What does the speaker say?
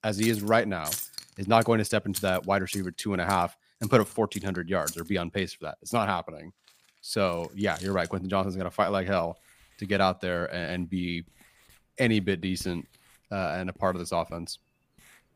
as he is right now, is not going to step into that wide receiver two and a half and put up 1,400 yards or be on pace for that. It's not happening. So yeah, you're right. Quentin Johnson's going to fight like hell. To get out there and be any bit decent uh, and a part of this offense.